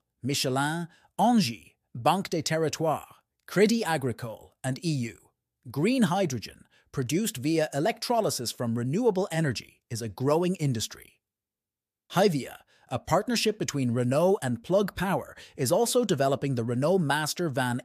Michelin, Angers, Banque des Territoires, Crédit Agricole and EU. Green hydrogen produced via electrolysis from renewable energy is a growing industry hyvia a partnership between renault and plug power is also developing the renault master van